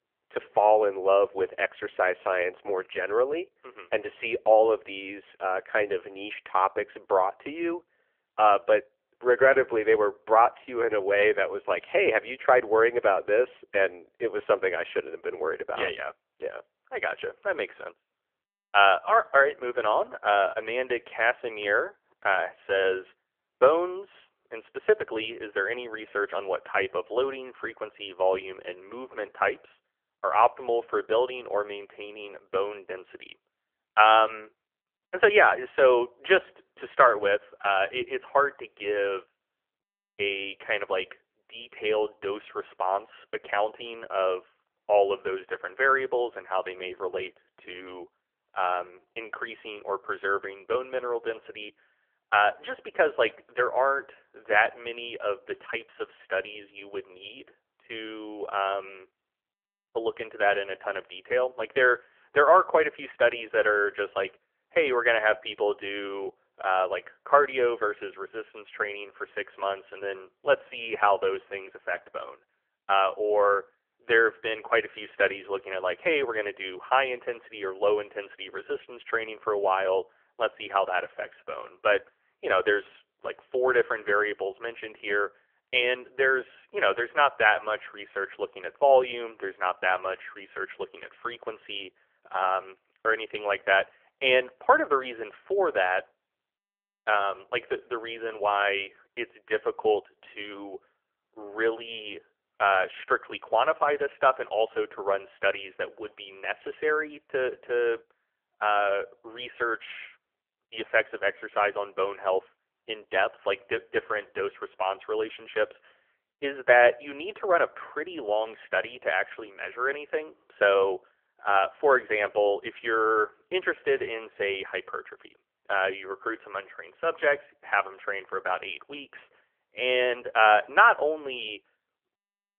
to fall in love with exercise science more generally, mm-hmm. and to see all of these uh, kind of niche topics brought to you. Uh, but regrettably, they were brought to you in a way that was like, hey, have you tried worrying about this? And it was something I shouldn't have been worried about. Yeah, yeah, yeah. I gotcha. That makes sense. Uh, all, right, all right, moving on. Uh, Amanda Casimir uh, says Bones, and specifically, is there any research on what type of loading, frequency, volume, and movement types are optimal for building or maintaining bone density? Um, and so, yeah, so just to start with, uh, it, it's hard to give a kind of like detailed dose response accounting of. All of those different variables and how they may relate to um, increasing or preserving bone mineral density. Uh, just because, like, there aren't that many of the types of studies you would need to um, to look into that in a ton of detail. Like, there there are quite a few studies that are just like, "Hey, we're gonna have people do uh, like cardio versus resistance training for six months, and then let's see how those things affect bone," uh, or there have been quite a few studies looking at like hey we're going to do high intensity or low intensity resistance training for a while let's see how that affects bone but you know there's like four different variables mentioned here and there's you know there's not that much research looking at volume there's not that much research looking at frequency um or anything like that and part of the reason for that um like the the reason why it's difficult to really uh, strictly quantify this stuff, and also to run studies that would be necessary to to uh, research the effects of exercise on bone health in depth, like d- different dose response relationships, is that you need to run a pretty long study to actually measure anything. So, uh, for example, if you're interested in say hypertrophy, uh, you recruit some untrained subjects, have them train for about eight weeks, and uh, not only